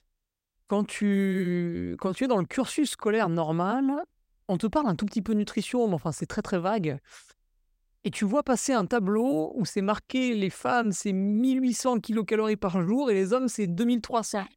Quand tu, quand tu es dans le cursus scolaire normal, on te parle un tout petit peu nutrition, mais enfin, c'est très, très vague. Et tu vois passer un tableau où c'est marqué les femmes, c'est 1800 kcal par jour et les hommes, c'est 2300.